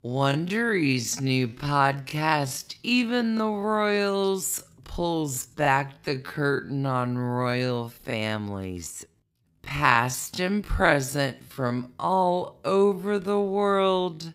Wondery's new podcast, Even the Royals, pulls back the curtain on royal families, past and present, from all over the world